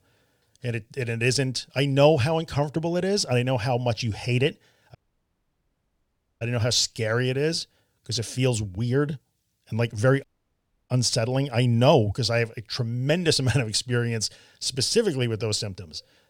and it, and it isn't i know how uncomfortable it is and i know how much you hate it i know how scary it is cuz it feels weird and like very unsettling i know cuz i have a tremendous amount of experience specifically with those symptoms